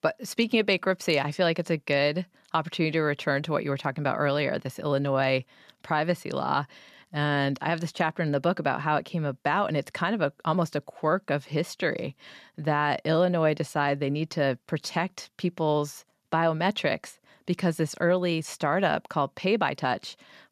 But speaking of bankruptcy, I feel like it's a good opportunity to return to what you were talking about earlier this Illinois privacy law. And I have this chapter in the book about how it came about. And it's kind of a, almost a quirk of history that Illinois decide they need to protect people's biometrics. Because this early startup called Pay by Touch,